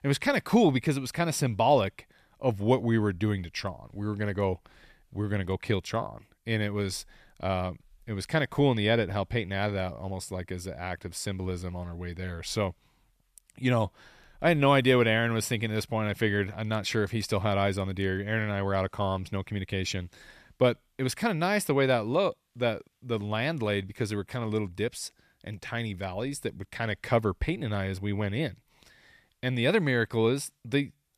it was kind of cool because it was kind of symbolic of what we were doing to Tron. We were going to go, we were going to go kill Tron. And it was, uh, it was kind of cool in the edit how Peyton added that almost like as an act of symbolism on her way there. So, you know, I had no idea what Aaron was thinking at this point. I figured I'm not sure if he still had eyes on the deer. Aaron and I were out of comms, no communication. But it was kind of nice the way that lo- that the land laid because there were kind of little dips and tiny valleys that would kind of cover Peyton and I as we went in. And the other miracle is the uh,